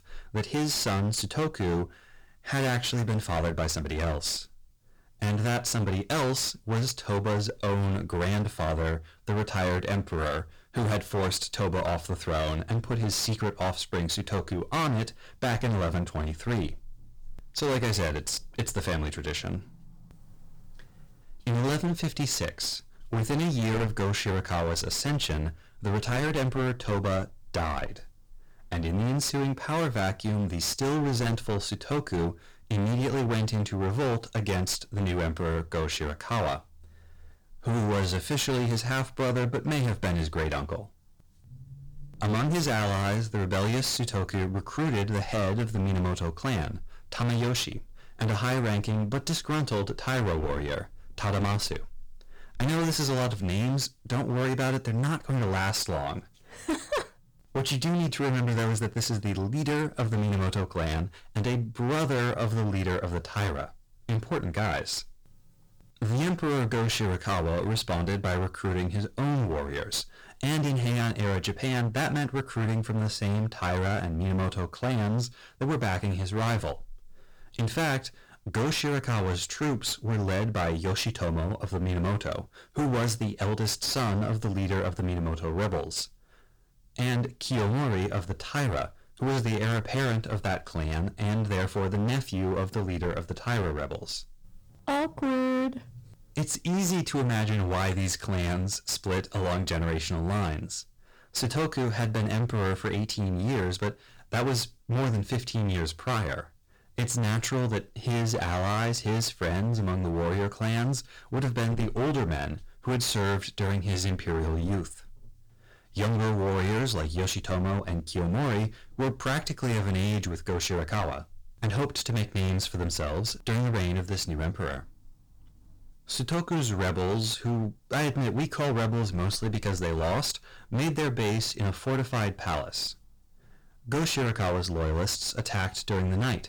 that his son sutoku had actually been fathered by somebody else and that somebody else was toba's own grandfather the retired emperor who had forced toba off the throne and put his secret offspring sutoku on it back in 1123 so like i said it's, it's the family tradition in 1156 within a year of go-shirakawa's ascension the retired emperor Toba died, and in the ensuing power vacuum, the still resentful Sutoku immediately went into revolt against the new emperor Go-Shirakawa, who was officially his half brother but may have been his great uncle. Among his allies, the rebellious Sutoku recruited the head of the Minamoto clan, Tamayoshi, and a high-ranking but disgruntled Taira warrior, Tadamasu. I know this is a lot of names, don't worry about it, they're not going to last long. what you do need to remember though is that this is the leader of the Minamoto clan and a brother of the leader of the Taira. Important guys. The Emperor Go Shirakawa responded by recruiting his own warriors, and in Heian era Japan, that meant recruiting from the same Taira and Minamoto clans that were backing his rival. In fact, Go Shirakawa's troops were led by Yoshitomo of the Minamoto, who was the eldest son of the leader of the Minamoto rebels, and Kiyomori of the Taira, who was the heir apparent of that clan and therefore the nephew of the leader of the Taira rebels. Awkward. It's easy to imagine why these clans split along generational lines. Sutoku had been emperor for 18 years, but that was more than 15 years prior. It's natural that his allies, his friends among the warrior clans, would have been the older men who had served during his imperial youth. Younger warriors like Yoshitomo and Kiyomori were practically of an age with GoShirakawa and hoped to make names for themselves during the reign of this new emperor. Sutoku's rebels, who I admit we call rebels mostly because they lost, made their base in a fortified palace. GoShirakawa's loyalists attacked during the night.